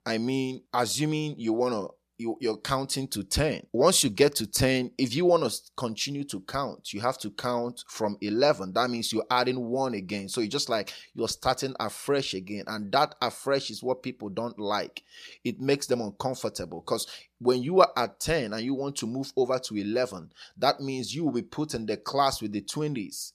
i mean assuming you want to you're counting to 10. Once you get to 10, if you want to continue to count, you have to count from 11. That means you're adding one again. So you just like, you're starting afresh again. And that afresh is what people don't like. It makes them uncomfortable because when you are at 10 and you want to move over to 11 that means you will be put in the class with the 20s